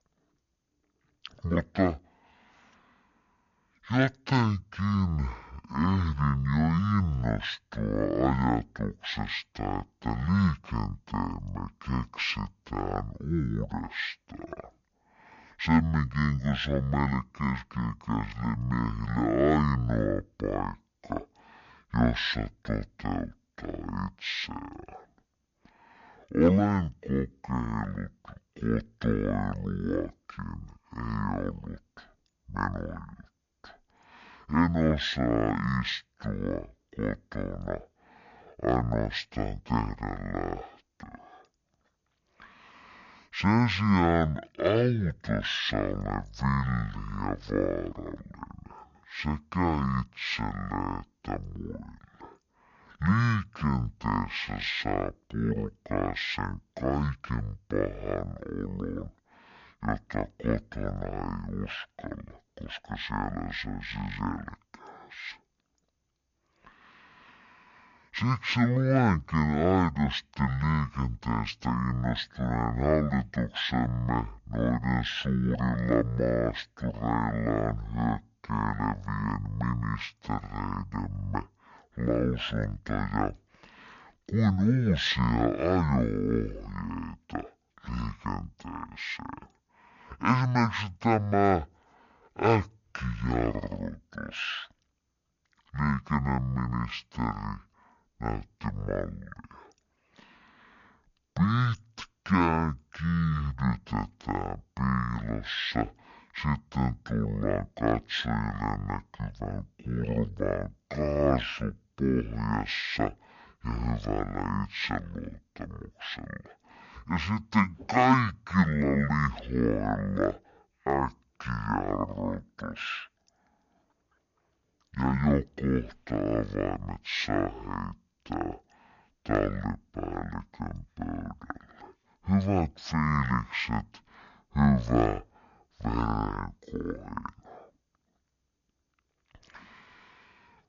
Mutta jotenkin ehdin jo innostua ajatuksesta että liikenteemme keksitään uudestaan. Semminkin, kun se on meille keski miehille ainoa paikka, jossa toteuttaa itseään. Olen kokeillut kotoiluakin, ei ollut menojuttu. En osaa istua kotona, ainoastaan tehdä lähtöä. Sen sijaan autossa olen villi ja vaarallinen, sekä itselle että muille. Liikenteessä saa purkaa sen kaiken pahan olon, jota kotona ei uskalla, koska siellä saisi selkäänsä. Siksi luenkin aidosti liikenteestä innostuneen hallituksemme, noiden suurilla maastureillaan hyökkäilevien ministereidemme lausuntoja, kuin uusia ajo-ohjeita liikenteeseen. Esimerkiksi tämä äkkijarrutus. Liikenneministeri näytti mallia. Pitkään kiihdytetään piilossa, sitten tullaan katsojille näkyvän kurvaan kaasu ja hyvällä itseluottamuksella. Ja sitten kaikilla lihoilla äkkijarrutus ja jo kohta avaimet saa heittää tallipäällikön pöydälle. Hyvät fiilikset, hyvä verenkohina.